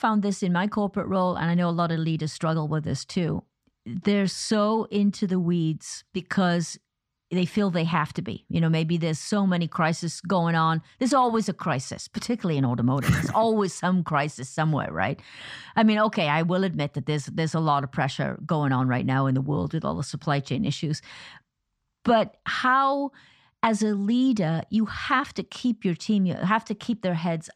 this in my corporate role and I know a lot of leaders struggle with this too. They're so into the weeds because they feel they have to be. You know, maybe there's so many crises going on. There's always a crisis, particularly in automotive. There's always some crisis somewhere, right? I mean, okay, I will admit that there's there's a lot of pressure going on right now in the world with all the supply chain issues. But how as a leader, you have to keep your team you have to keep their heads